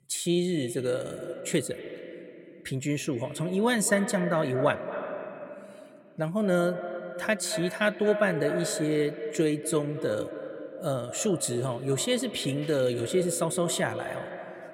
七日这个确诊平均数哈、哦，从一万三降到一万，然后呢，它其他多半的一些追踪的呃数值哈、哦，有些是平的，有些是稍稍下来哦